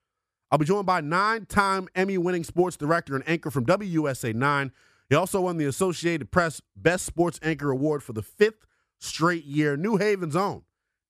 be joined by nine time Emmy winning sports director and anchor from wsa 9 He also won the Associated Press Best Sports Anchor Award for the fifth straight year. New Haven's own